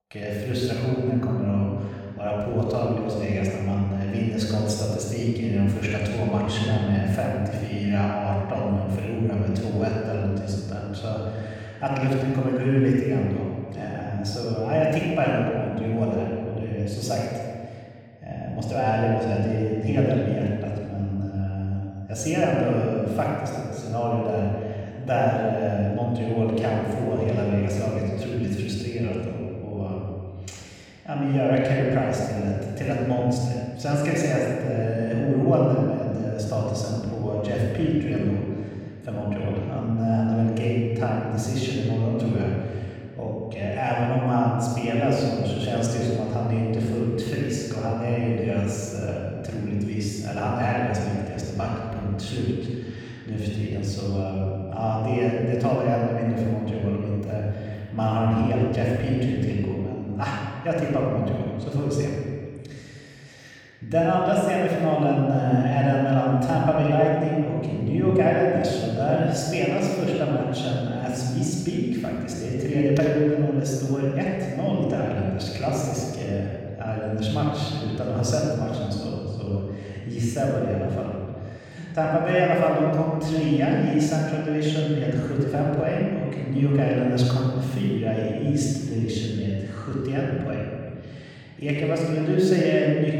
eh, frustrationen kommer att vara påtaglig hos Vegas när man eh, vinner skottstatistiken i de första två matcherna med 54-18 men förlorar med 2-1 eller någonting sånt där. Så att luften kommer gå ur lite grann då. Så ja, jag tippar ändå på Montreal här. Och det är som sagt, jag måste vara ärlig med att säga att det är en hel del med hjärtat. Men jag ser ändå faktiskt ett scenario där, där Montreal kan få hela Vegaslaget otroligt frustrerat. Och, och ja, men göra Carey-Price till ett, till ett monster. Sen ska vi säga att det är oroande med statusen på Jeff Petrie ändå För Montreal. Han, han är väl game time decision imorgon tror jag. Och eh, även om han spelar så, så känns det ju som att han är ju inte fullt frisk. Och han är ju deras eh, troligtvis, eller han är deras viktigaste backpunkt slut. Nu för tiden så, ja eh, det, det talar ju ännu mindre för Montreal om inte man har en hel Jeff Petrie att tillgå. Men ah, jag tippar på Montreal så får vi se. Den andra semifinalen är den mellan Tampa Bay Lightning och New York Islanders. Och där spelas första matchen as we speak faktiskt. Det är tredje perioden och det står 1-0 till Islanders. Klassisk Islanders-match. Utan att ha sett matchen så, så gissar jag på det i alla fall. Tampa Bay i alla fall, de kom trea i Central Division med 75 poäng. Och New York Islanders kom fyra i East Division med 71 poäng. Eken, vad skulle du säga är